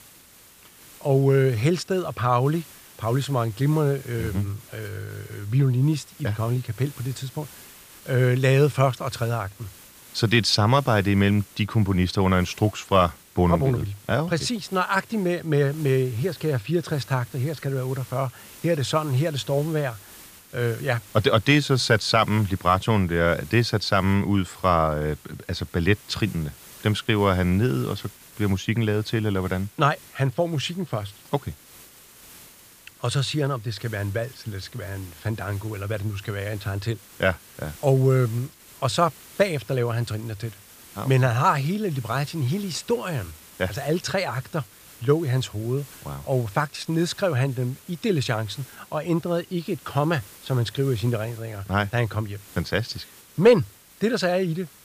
og øh, Helsted og Pauli Pauli som var en glimrende øh, mm-hmm. øh, violinist i ja. det kongelige kapel på det tidspunkt, øh, lavede første og tredje akten. Så det er et samarbejde imellem de komponister under en struks fra Bonobo? Ja, okay. præcis. Nøjagtigt med, med, med, med, her skal jeg have 64 takter, her skal det være 48, her er det sådan, her er det stormvejr. Øh, ja. og, det, og det er så sat sammen, librettoen der, det er sat sammen ud fra øh, altså ballettrinene. Dem skriver han ned, og så bliver musikken lavet til, eller hvordan? Nej, han får musikken først. Okay. Og så siger han, om det skal være en vals, eller det skal være en fandango, eller hvad det nu skal være, tager han tager Ja. til. Ja. Og, øh, og så bagefter laver han trinene til det. Ah, okay. Men han har hele librettoen, hele historien, ja. altså alle tre akter, lå i hans hoved wow. og faktisk nedskrev han dem i delsjansten og ændrede ikke et komma, som han skriver i sine regninger, da han kom hjem. Fantastisk. Men det der så er i det,